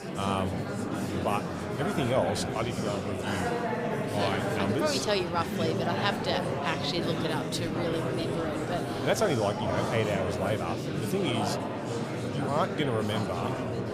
Um, But everything else, I need to go and review my numbers. I can probably tell you roughly, but I'd have to actually look it up to really remember it. And that's only like, you know, eight hours later. The thing is, you aren't going to remember